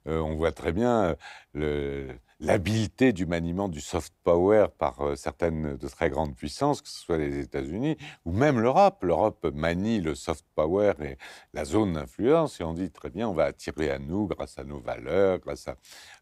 euh, on voit très bien euh, le l'habileté du maniement du soft power par certaines de très grandes puissances, que ce soit les États-Unis ou même l'Europe. L'Europe manie le soft power et la zone d'influence. Et on dit très bien, on va attirer à nous, grâce à nos valeurs, grâce à,